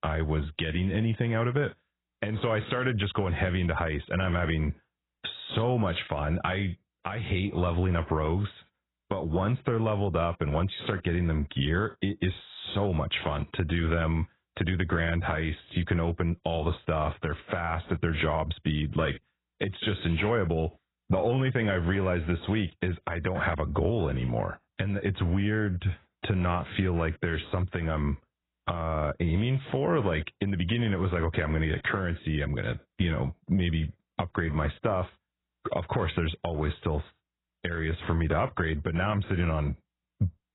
i was getting anything out of it and so i started just going heavy into heist and i'm having so much fun i i hate leveling up rogues but once they're leveled up and once you start getting them gear it is so much fun to do them to do the grand heists you can open all the stuff they're fast at their job speed like it's just enjoyable the only thing i've realized this week is i don't have a goal anymore and it's weird to not feel like there's something i'm uh aiming for like in the beginning it was like okay i'm going to get currency i'm going to you know maybe upgrade my stuff of course there's always still st- areas for me to upgrade but now i'm sitting on